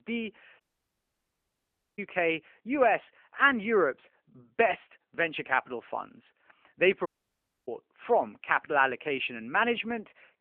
b uk us and europe's best venture capital funds they provide support from capital allocation and management